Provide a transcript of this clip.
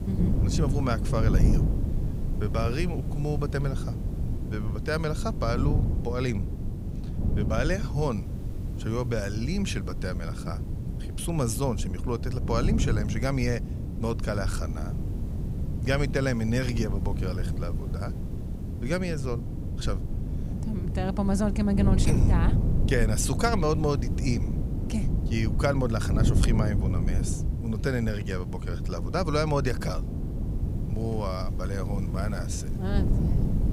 אנשים עברו מהכפר אל העיר, ובערים הוקמו בתי מלאכה, ובבתי המלאכה פעלו פועלים. ובעלי הון, שהיו הבעלים של בתי המלאכה, חיפשו מזון שהם יוכלו לתת לפועלים שלהם, שגם יהיה מאוד קל להכנה, גם ייתן להם אנרגיה בבוקר ללכת לעבודה, וגם יהיה זול. עכשיו... אתה מתאר פה מזון כמנגנון שליטה? כן, הסוכר מאוד מאוד התאים. כן. כי הוא קל מאוד להכנה, שופכים מים והוא נמס, הוא נותן אנרגיה בבוקר ללכת לעבודה, אבל הוא היה מאוד יקר. אמרו הבעלי ההון, מה נעשה?